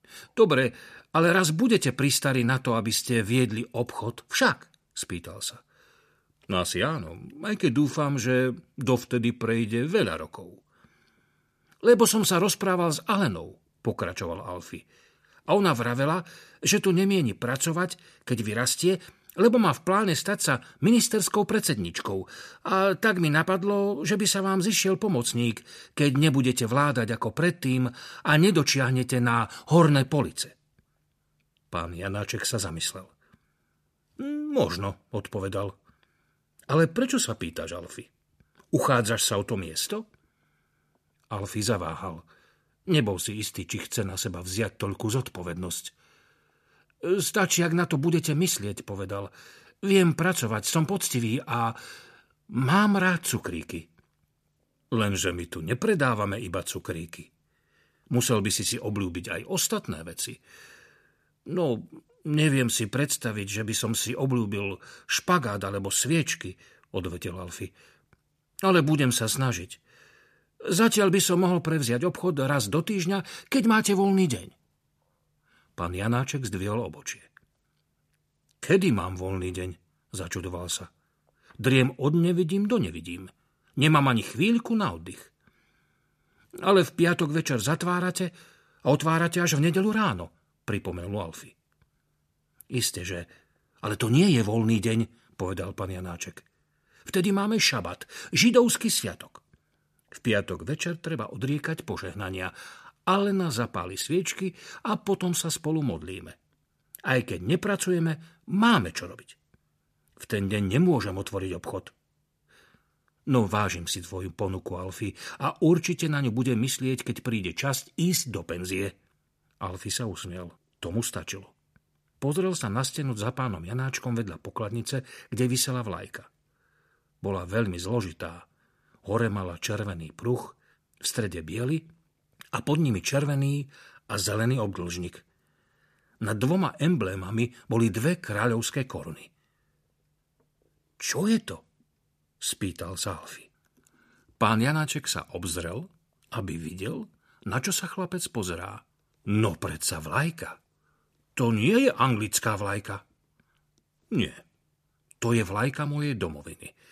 Dobre, ale raz budete pristari na to, aby ste viedli obchod však, spýtal sa. No asi áno, aj keď dúfam, že dovtedy prejde veľa rokov. Lebo som sa rozprával s Alenou, pokračoval Alfi. A ona vravela, že tu nemieni pracovať, keď vyrastie, lebo má v pláne stať sa ministerskou predsedničkou. A tak mi napadlo, že by sa vám zišiel pomocník, keď nebudete vládať ako predtým a nedočiahnete na horné police. Pán Janáček sa zamyslel. Možno, odpovedal. Ale prečo sa pýtaš, Alfie? Uchádzaš sa o to miesto? Alfie zaváhal. Nebol si istý, či chce na seba vziať toľku zodpovednosť. Stačí, ak na to budete myslieť, povedal. Viem pracovať, som poctivý a mám rád cukríky. Lenže my tu nepredávame iba cukríky. Musel by si si obľúbiť aj ostatné veci. No, neviem si predstaviť, že by som si obľúbil špagát alebo sviečky, odvetel Alfi. Ale budem sa snažiť. Zatiaľ by som mohol prevziať obchod raz do týždňa, keď máte voľný deň. Pán Janáček zdviel obočie. Kedy mám voľný deň? začudoval sa. Driem od nevidím do nevidím. Nemám ani chvíľku na oddych. Ale v piatok večer zatvárate a otvárate až v nedelu ráno, pripomenul Alfi. Isté, že. Ale to nie je voľný deň, povedal pán Janáček. Vtedy máme šabat, židovský sviatok. V piatok večer treba odriekať požehnania, ale na zapáli sviečky a potom sa spolu modlíme. Aj keď nepracujeme, máme čo robiť. V ten deň nemôžem otvoriť obchod. No vážim si tvoju ponuku, Alfy, a určite na ňu bude myslieť, keď príde čas ísť do penzie. Alfy sa usmial. Tomu stačilo. Pozrel sa na stenu za pánom Janáčkom vedľa pokladnice, kde vysela vlajka. Bola veľmi zložitá, hore mala červený pruh, v strede biely a pod nimi červený a zelený obdlžník. Nad dvoma emblémami boli dve kráľovské koruny. Čo je to? spýtal sa Alfie. Pán Janáček sa obzrel, aby videl, na čo sa chlapec pozerá. No predsa vlajka. To nie je anglická vlajka. Nie. To je vlajka mojej domoviny,